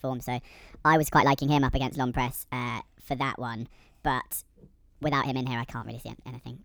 form. So I was quite liking him up against Lom press, uh for that one, but without him in here, I can't really see anything